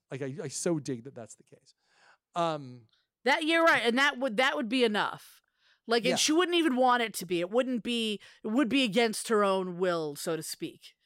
Like, I, I so dig that that's the case. Um That you're right, and that would that would be enough. Like, and yeah. she wouldn't even want it to be. It wouldn't be. It would be against her own will, so to speak.